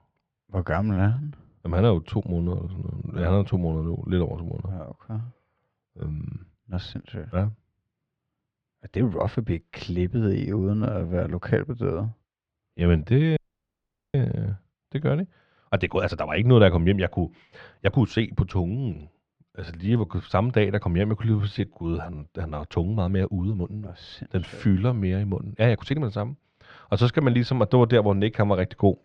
Hvor gammel er han? Jamen, han er jo to måneder eller sådan noget. Ja, han er to måneder nu. Lidt over to måneder. Ja, okay. Um, Nå, sindssygt. Ja. Er det er rough at blive klippet i, uden at være lokalbedøret? Jamen, det, det gør det. Og det går, altså, der var ikke noget, der kom hjem. Jeg kunne, jeg kunne se på tungen. Altså, lige samme dag, der da kom hjem, jeg kunne lige få se, gud, han, han har tungen meget mere ude af munden. Nå, sindssygt. Den fylder mere i munden. Ja, ja, jeg kunne se det med det samme. Og så skal man ligesom, og det var der, hvor Nick, var rigtig god,